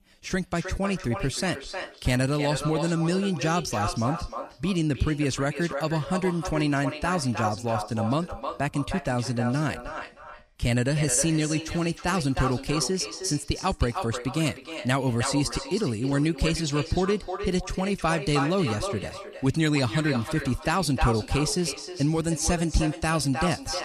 shrink by 23%. Canada lost more than a million jobs last month. Beating the previous record of 129,000 jobs lost in a month back in 2009. Canada has seen nearly 20,000 total cases since the outbreak first began. Now overseas to Italy, where new cases reported hit a 25 day low yesterday. With nearly 150,000 total cases and more than 17,000 deaths,